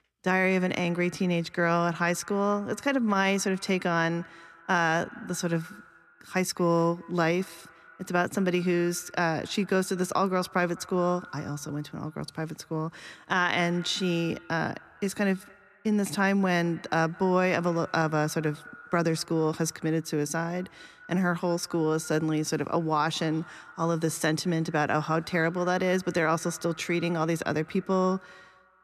diary of an angry teenage girl at high school. It's kind of my sort of take on uh, the sort of high school life. It's about somebody who's uh, she goes to this all girls private school. I also went to an all girls private school, uh, and she uh, is kind of in this time when a boy of a of a sort of brother school has committed suicide and her whole school is suddenly sort of awash in all of the sentiment about oh, how terrible that is, but they're also still treating all these other people